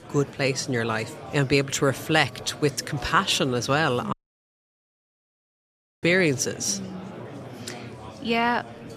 good place in your life and be able to reflect with compassion as well mm. experiences, mm. yeah.